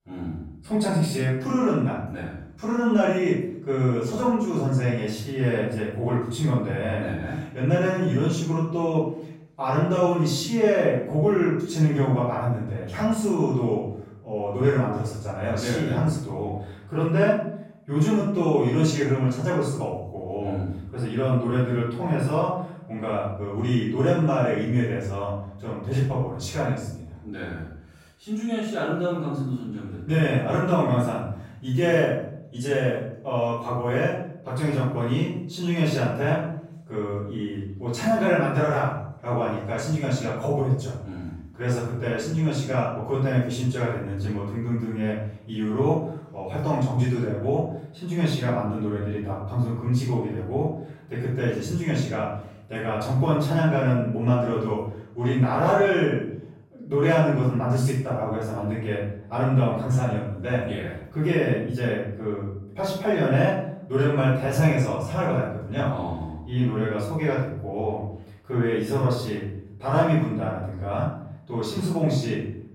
음. 송창식 씨의 푸르른 날, 네. 푸르른 날이 그 서정주 선생의 시에 이제 곡을 붙인 건데 네. 옛날에는 이런 식으로 또. 아름다운 시에 곡을 붙이는 경우가 많았는데 향수도 어, 노래를 만들었었잖아요. 네네. 시, 향수도. 그런데 요즘은 또 이런 식의 흐름을 찾아볼 수가 없고 음. 그래서 이런 노래들을 통해서 뭔가 그 우리 노랫말의 의미에 대해서 좀 되짚어 보는 시간이었습니다. 네. 신중현 씨 아름다운 강산도 선정이 됐죠. 네. 아름다운 강산. 이게 이제 어, 과거에 박정희 정권이 신중현 씨한테 그이뭐 찬양가를 만들어라. 라고 하니까 신중현 씨가 거부했죠. 음. 그래서 그때 신중현 씨가 뭐 그것 때문에 교심죄가 됐는지 뭐 등등등의 이유로 어 활동 정지도 되고 신중현 씨가 만든 노래들이 다 방송 금지곡이 되고. 근데 그때 이제 신중현 씨가 내가 정권 찬양가는 못 만들어도 우리 나라를 노래하는 것은 만들 수 있다라고 해서 만든 게 아름다운 강산이었는데 예. 그게 이제 그 88년에 노랫말 대상에서 상을 받았거든요. 어. 이 노래가 소개가 됐고. 그 외에 이설화씨 바람이 분다 라든가 또 심수봉 씨